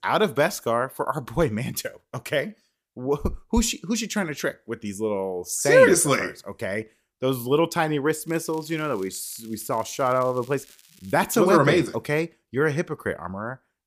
out of Beskar for our boy Manto. Okay. Who she who's she trying to trick with these little seriously? Armorers, okay, those little tiny wrist missiles, you know that we we saw shot all over the place. That's a amazing. Okay, you're a hypocrite, armorer.